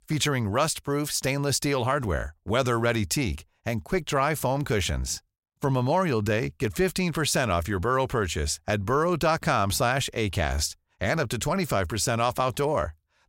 featuring rust-proof stainless steel hardware, weather-ready teak, and quick-dry foam cushions. For Memorial Day, get 15% off your Burrow purchase at burrow.com acast, and up to 25% off outdoor.